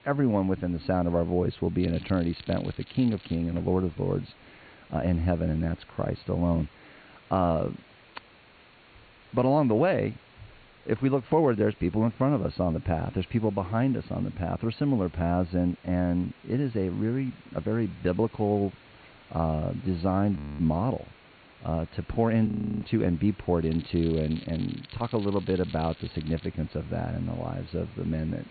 everyone within the sound of our voice will be an eternity spent with the King of kings and the Lord of lords uh, in heaven, and that's Christ alone. Uh, but along the way, if we look forward, there's people in front of us on the path. There's people behind us on the path or similar paths. And, and it is a really, a very biblical uh, designed model uh, to pour into and be poured into and, and talk a little bit about the significance of that in the lives of the men that